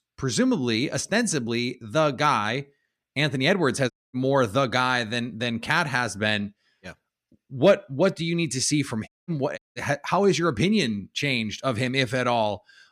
presumably ostensibly the guy anthony edwards has more the guy than, than cat has been what what do you need to see from him what ha, how has your opinion changed of him if at all